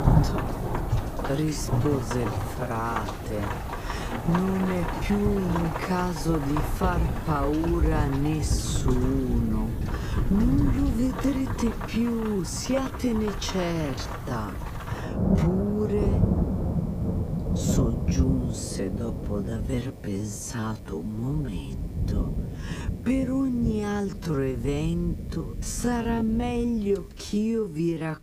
Rispose il frate: non è più in caso di far paura a nessuno, non lo vedrete più, siatene certa. Pure, soggiunse dopo d'aver pensato un momento, per ogni altro evento sarà meglio ch'io vi